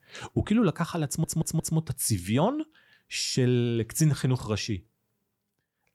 הוא כאילו לקח על עצמו את הצביון של קצין חינוך ראשי.